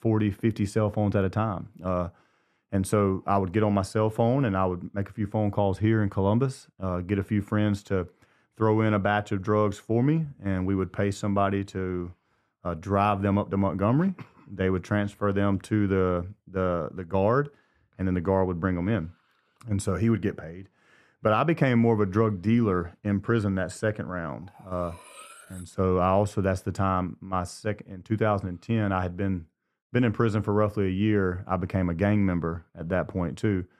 50 cell phones at a time uh, and so i would get on my cell phone and i would make a few phone calls here in columbus uh, get a few friends to throw in a batch of drugs for me and we would pay somebody to uh, drive them up to montgomery they would transfer them to the, the, the guard and then the guard would bring them in and so he would get paid but I became more of a drug dealer in prison that second round. Uh, and so I also, that's the time my second, in 2010, I had been, been in prison for roughly a year. I became a gang member at that point too.